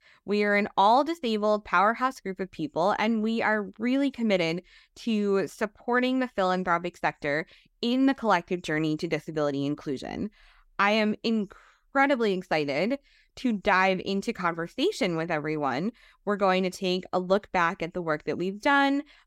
We are an all disabled powerhouse group of people, and we are really committed to supporting the philanthropic sector in the collective journey to disability inclusion. I am incredibly Incredibly excited to dive into conversation with everyone. We're going to take a look back at the work that we've done,